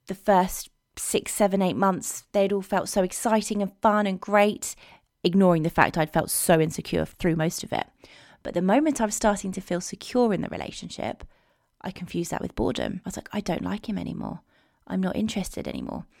The first six, seven, eight months, they'd all felt so exciting and fun and great, ignoring the fact I'd felt so insecure through most of it. But the moment I was starting to feel secure in the relationship, I confused that with boredom. I was like, I don't like him anymore. I'm not interested anymore.